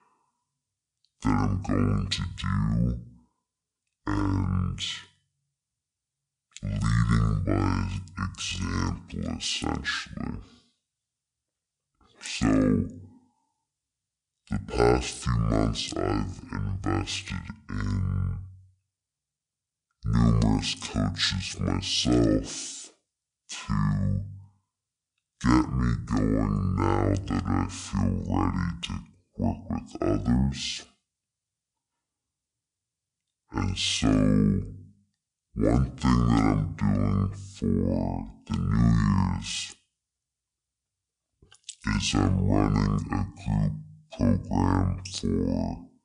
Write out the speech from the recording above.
that I'm going to do and leading by example essentially. So the past few months i've invested in numerous coaches myself to get me going now that i feel ready to work with others and so one thing that i'm doing for the new year's is i'm running a group program for